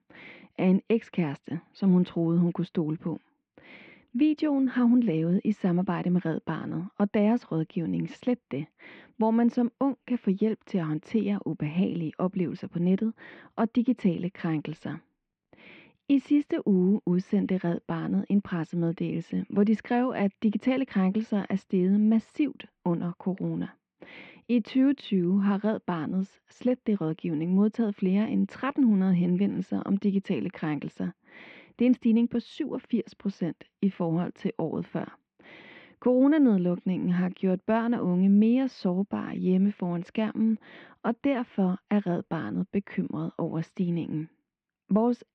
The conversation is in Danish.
Af en ekskæreste, som hun troede, hun kunne stole på. Videoen har hun lavet i samarbejde med Red Barnet, og deres rådgivning slet det, hvor man som ung kan få hjælp til at håndtere ubehagelige oplevelser på nettet og digitale krænkelser. I sidste uge udsendte Red Barnet en pressemeddelelse, hvor de skrev at digitale krænkelser er steget massivt under corona. I 2020 har Red Barnets slet rådgivning modtaget flere end 1300 henvendelser om digitale krænkelser. Det er en stigning på 87 procent i forhold til året før. Coronanedlukningen har gjort børn og unge mere sårbare hjemme foran skærmen, og derfor er Red Barnet bekymret over stigningen. Vores